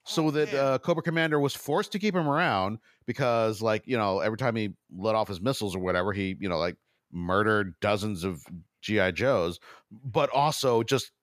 so oh, that man. uh Cobra Commander was forced to keep him around because like you know every time he let off his missiles or whatever he you know like murdered dozens of GI Joes but also just